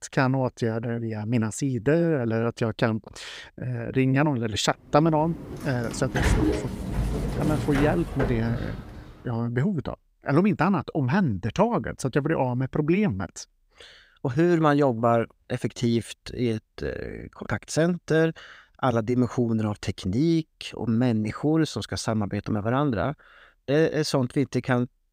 kan åtgärda via Mina sidor eller att jag kan ringa någon eller chatta med någon så att jag snabbt får, får hjälp med det jag har behov av. Eller om inte annat omhändertaget så att jag blir av med problemet. Och hur man jobbar effektivt i ett kontaktcenter, alla dimensioner av teknik och människor som ska samarbeta med varandra. Det är sånt vi inte kan